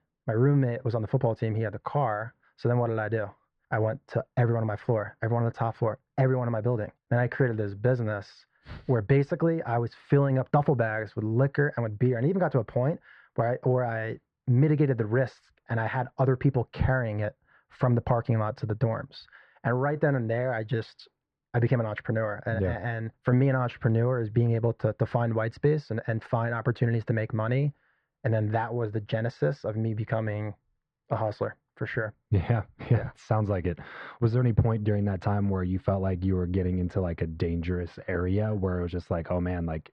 My roommate was on the football team. He had the car. So then what did I do? I went to everyone on my floor, everyone on the top floor, everyone in my building. Then I created this business where basically I was filling up duffel bags with liquor and with beer and even got to a point where I where I mitigated the risk and I had other people carrying it from the parking lot to the dorms. And right then and there, I just I became an entrepreneur. And, yeah. and for me, an entrepreneur is being able to to find white space and, and find opportunities to make money. And then that was the genesis of me becoming a hustler for sure. Yeah. Yeah. Sounds like it. Was there any point during that time where you felt like you were getting into like a dangerous area where it was just like, oh man, like